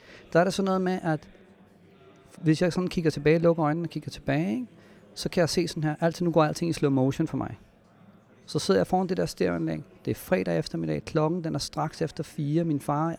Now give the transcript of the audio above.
Der er der sådan noget med, at hvis jeg sådan kigger tilbage, lukker øjnene og kigger tilbage, ikke? så kan jeg se sådan her, altid nu går alting i slow motion for mig. Så sidder jeg foran det der stereoanlæg, det er fredag eftermiddag, klokken, den er straks efter fire, min far